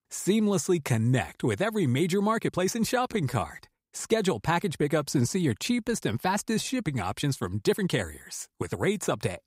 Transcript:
seamlessly connect with every major marketplace and shopping cart. Schedule package pickups and see your cheapest and fastest shipping options from different carriers. With rates up to